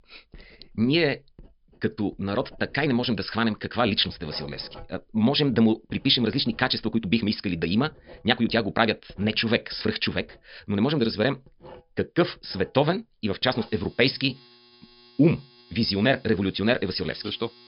ние... Като народ, така и не можем да схванем каква личност е Васиролевски. Можем да му припишем различни качества, които бихме искали да има. Някои от тях го правят не човек, свръхчовек. Но не можем да разберем какъв световен и в частност европейски ум, визионер, революционер е Васил Левски.